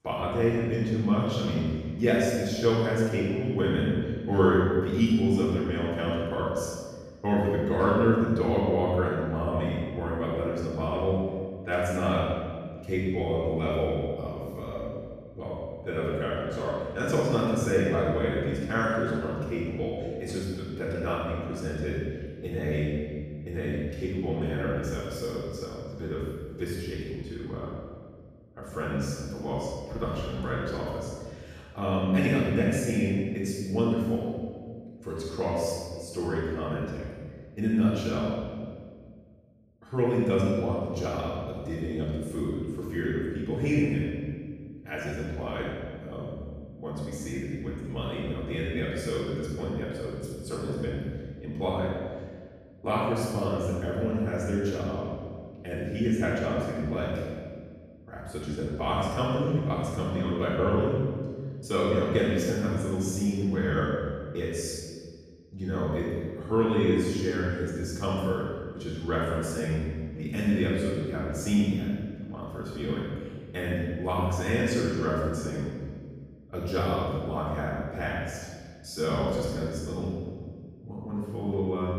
day have been too much? I mean, yes. This show has capable women who are the equals of their male counterparts. However, the gardener, the dog walker, and the mommy worrying about letters in a bottle—that's not capable on the level of uh, well that other characters are. And that's also not to say, by the way, that these characters aren't capable. It's just th- that they're not being presented in a in a capable manner in this episode, so it's a bit of fist shaking to uh, our friends at the lost production and writer's office. Um, anyhow, the next scene—it's wonderful for its cross-story commenting. In a nutshell, Hurley doesn't want the job of divvying up the food for fear of people hating him, as is implied uh, once we see that he wins the money. You know, at the end of the episode, and at this point in the episode, it certainly has been implied locke responds that everyone has their job and that he has had jobs he didn't like perhaps such as at a box company a box company owned by hurley so you know again we just kind of have this little scene where it's you know it hurley is sharing his discomfort which is referencing the end of the episode that we haven't seen yet upon first viewing and locke's answer is referencing a job that locke had in the past so it's just kind of this little what wonderful little uh,